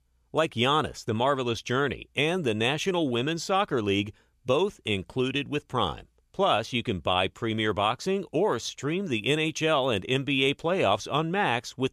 Like Giannis, the Marvelous Journey, and the National Women's Soccer League, both included with Prime. Plus, you can buy Premier Boxing or stream the NHL and NBA playoffs on Max